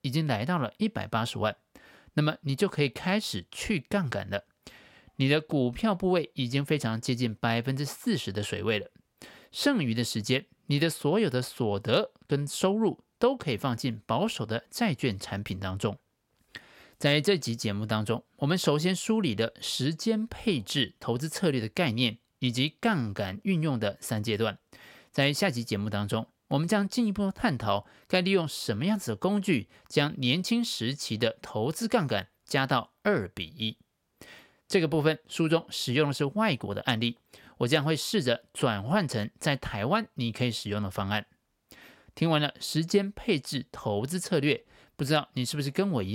已经来到了一百八十万，那么你就可以开始去杠杆了。你的股票部位已经非常接近百分之四十的水位了，剩余的时间，你的所有的所得跟收入都可以放进保守的债券产品当中。在这集节目当中，我们首先梳理的时间配置投资策略的概念以及杠杆运用的三阶段。在下集节目当中，我们将进一步探讨该利用什么样子的工具，将年轻时期的投资杠杆加到二比一。这个部分书中使用的是外国的案例，我将会试着转换成在台湾你可以使用的方案。听完了时间配置投资策略，不知道你是不是跟我一